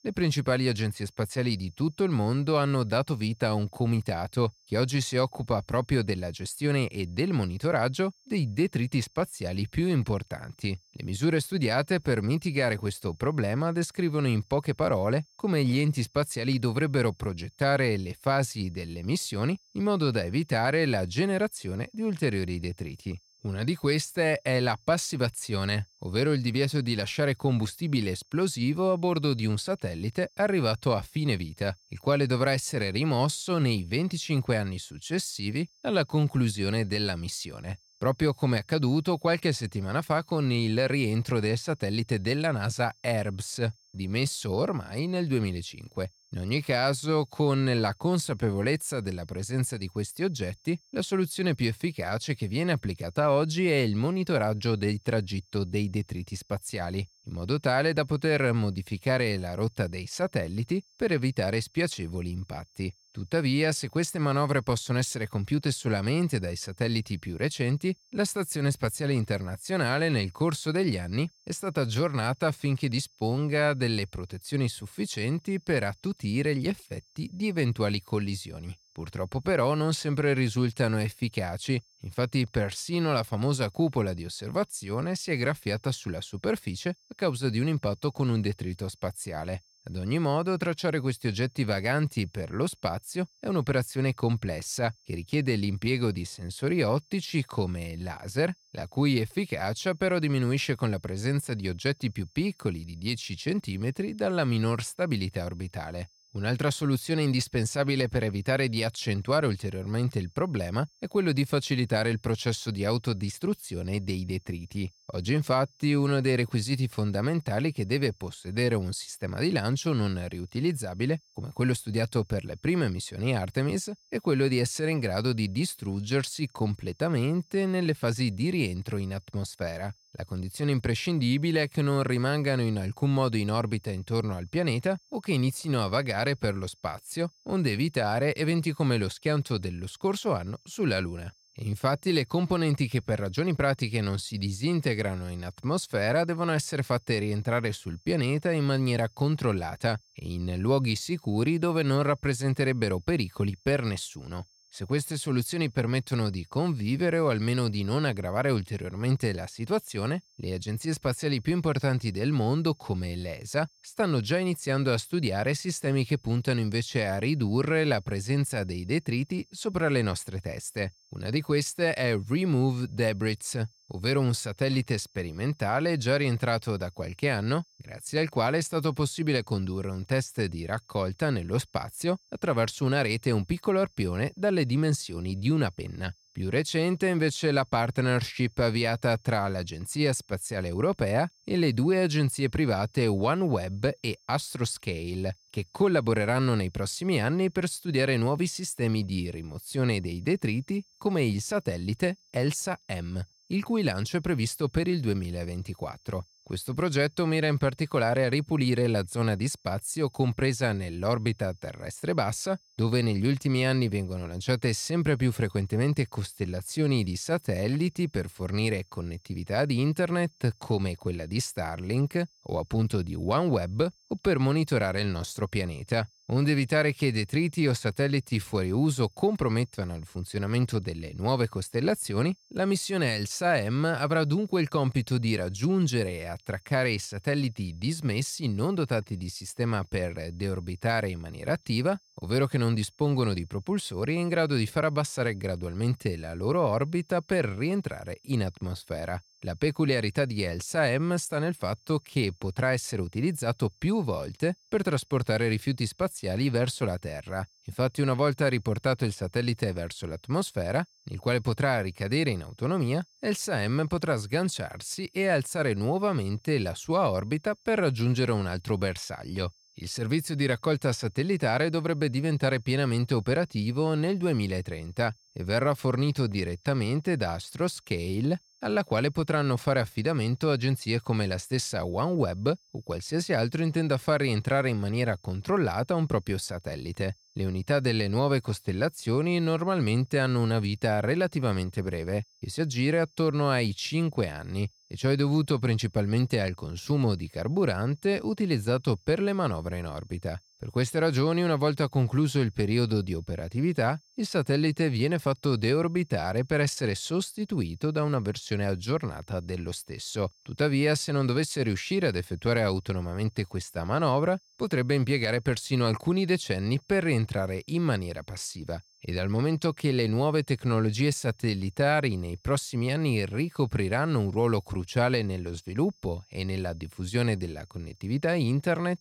le principali agenzie spaziali di tutto il mondo hanno dato vita a un comitato che oggi si occupa proprio della gestione e del monitoraggio dei detriti spaziali più importanti. Le misure studiate per mitigare questo problema descrivono in poche parole come gli enti spaziali dovrebbero progettare le fasi delle missioni in modo da evitare la generazione di ulteriori detriti. Una di queste è la passivazione, ovvero il divieto di lasciare combustibile esplosivo a bordo di un satellite arrivato a fine vita, il quale dovrà essere rimosso nei 25 anni successivi alla conclusione della missione, proprio come è accaduto qualche settimana fa con il rientro del satellite della NASA HERBS, dimesso ormai nel 2005. In ogni caso, con la consapevolezza della presenza di questi oggetti, la soluzione più efficace che viene applicata oggi è il monitoraggio del tragitto dei detriti spaziali, in modo tale da poter modificare la rotta dei satelliti per evitare spiacevoli impatti. Tuttavia, se queste manovre possono essere compiute solamente dai satelliti più recenti, la Stazione Spaziale Internazionale nel corso degli anni è stata aggiornata affinché disponga delle protezioni sufficienti per attutire gli effetti di eventuali collisioni. Purtroppo però non sempre risultano efficaci. Infatti persino la famosa cupola di osservazione si è graffiata sulla superficie a causa di un impatto con un detrito spaziale. Ad ogni modo, tracciare questi oggetti vaganti per lo spazio è un'operazione complessa, che richiede l'impiego di sensori ottici come laser, la cui efficacia però diminuisce con la presenza di oggetti più piccoli di 10 cm dalla minor stabilità orbitale. Un'altra soluzione indispensabile per evitare di accentuare ulteriormente il problema è quello di facilitare il processo di autodistruzione dei detriti. Oggi, infatti, uno dei requisiti fondamentali che deve possedere un sistema di lancio non riutilizzabile, come quello studiato per le prime missioni Artemis, è quello di essere in grado di distruggersi completamente nelle fasi di rientro in atmosfera. La condizione imprescindibile è che non rimangano in alcun modo in orbita intorno al pianeta o che inizino a vagare per lo spazio, onde evitare eventi come lo schianto dello scorso anno sulla Luna. Infatti le componenti che per ragioni pratiche non si disintegrano in atmosfera devono essere fatte rientrare sul pianeta in maniera controllata e in luoghi sicuri dove non rappresenterebbero pericoli per nessuno. Se queste soluzioni permettono di convivere o almeno di non aggravare ulteriormente la situazione, le agenzie spaziali più importanti del mondo, come l'ESA, stanno già iniziando a studiare sistemi che puntano invece a ridurre la presenza dei detriti sopra le nostre teste. Una di queste è Remove Debris. Ovvero un satellite sperimentale già rientrato da qualche anno, grazie al quale è stato possibile condurre un test di raccolta nello spazio attraverso una rete e un piccolo arpione dalle dimensioni di una penna. Più recente invece la partnership avviata tra l'Agenzia Spaziale Europea e le due agenzie private OneWeb e Astroscale, che collaboreranno nei prossimi anni per studiare nuovi sistemi di rimozione dei detriti, come il satellite ELSA-M il cui lancio è previsto per il 2024. Questo progetto mira in particolare a ripulire la zona di spazio compresa nell'orbita terrestre bassa, dove negli ultimi anni vengono lanciate sempre più frequentemente costellazioni di satelliti per fornire connettività di Internet come quella di Starlink o appunto di OneWeb o per monitorare il nostro pianeta. Onde evitare che detriti o satelliti fuori uso compromettano il funzionamento delle nuove costellazioni, la missione Elsa-M avrà dunque il compito di raggiungere e attraccare i satelliti dismessi non dotati di sistema per deorbitare in maniera attiva, ovvero che non dispongono di propulsori in grado di far abbassare gradualmente la loro orbita per rientrare in atmosfera. La peculiarità di Elsa M sta nel fatto che potrà essere utilizzato più volte per trasportare rifiuti spaziali verso la Terra. Infatti una volta riportato il satellite verso l'atmosfera, nel quale potrà ricadere in autonomia, Elsa M potrà sganciarsi e alzare nuovamente la sua orbita per raggiungere un altro bersaglio. Il servizio di raccolta satellitare dovrebbe diventare pienamente operativo nel 2030 e verrà fornito direttamente da Astroscale, alla quale potranno fare affidamento agenzie come la stessa OneWeb o qualsiasi altro intenda far rientrare in maniera controllata un proprio satellite. Le unità delle nuove costellazioni normalmente hanno una vita relativamente breve, che si aggira attorno ai 5 anni, e ciò è dovuto principalmente al consumo di carburante utilizzato per le manovre in orbita. Per queste ragioni, una volta concluso il periodo di operatività, il satellite viene fatto deorbitare per essere sostituito da una versione aggiornata dello stesso. Tuttavia, se non dovesse riuscire ad effettuare autonomamente questa manovra, potrebbe impiegare persino alcuni decenni per rientrare in maniera passiva. E dal momento che le nuove tecnologie satellitari nei prossimi anni ricopriranno un ruolo cruciale nello sviluppo e nella diffusione della connettività